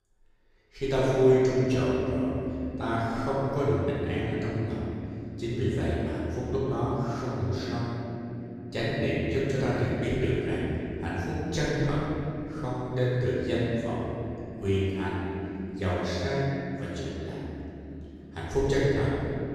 Khi ta vui trong trộn rộn, ta không có đủ bình an ở trong lòng. Chính vì vậy mà hạnh phúc lúc đó không đủ sâu. Chánh niệm giúp cho ta nhận biết được rằng hạnh phúc chân thật không đến từ danh vọng, quyền hành, giàu sang và dục lạc. Hạnh phúc chân thật